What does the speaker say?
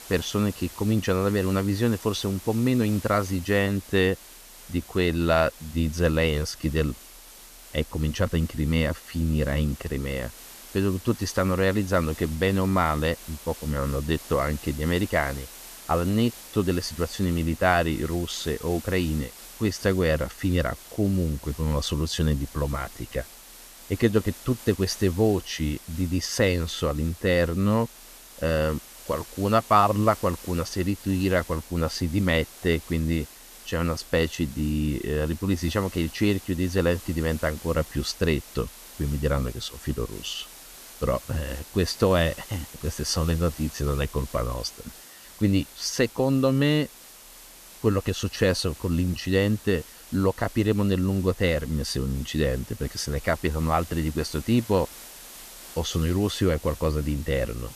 persone che cominciano ad avere una visione forse un po' meno intransigente di quella di Zelensky del è cominciata in Crimea, finirà in Crimea. Credo che tutti stanno realizzando che bene o male, un po' come hanno detto anche gli americani, al netto delle situazioni militari russe o ucraine, questa guerra finirà comunque con una soluzione diplomatica e credo che tutte queste voci di dissenso all'interno, eh, qualcuna parla, qualcuna si ritira, qualcuna si dimette, quindi c'è una specie di eh, ripulizia, diciamo che il cerchio di Zelensky diventa ancora più stretto, qui mi diranno che sono filo russo, però eh, questo è, queste sono le notizie, non è colpa nostra, quindi secondo me, quello che è successo con l'incidente lo capiremo nel lungo termine se è un incidente, perché se ne capitano altri di questo tipo, o sono i russi o è qualcosa di interno.